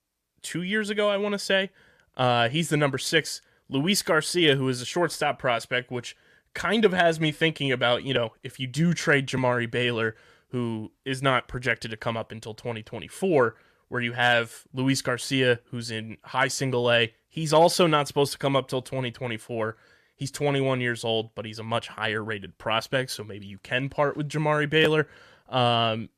two years ago, I want to say. Uh, he's the number six luis garcia who is a shortstop prospect which kind of has me thinking about you know if you do trade jamari baylor who is not projected to come up until 2024 where you have luis garcia who's in high single a he's also not supposed to come up till 2024 he's 21 years old but he's a much higher rated prospect so maybe you can part with jamari baylor um,